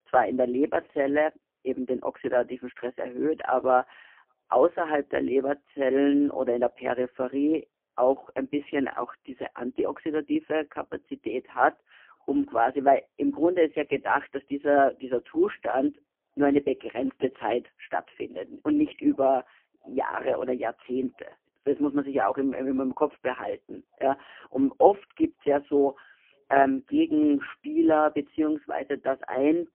zwar in der Leberzelle eben den oxidativen Stress erhöht, aber außerhalb der Leberzellen oder in der Peripherie auch ein bisschen auch diese antioxidative Kapazität hat, um quasi weil im Grunde ist ja gedacht, dass dieser, dieser Zustand nur eine begrenzte Zeit stattfindet und nicht über Jahre oder Jahrzehnte. Also das muss man sich ja auch im, im, im Kopf behalten. Ja. Und oft gibt es ja so ähm, Gegenspieler, beziehungsweise dass ein,